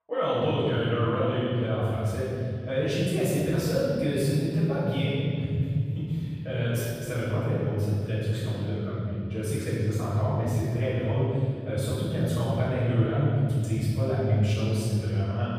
« Well, those guys, gars really... Pla- » Puis en français, euh, « J'ai dit à ces personnes que ce n'était pas bien. » euh, C'était vraiment très drôle, cette traduction-là. Là, comme Je sais que ça existe encore, mais c'est très drôle, euh, surtout quand tu comprends dans les deux langues puis qu'ils ne disent pas la même chose. C'est vraiment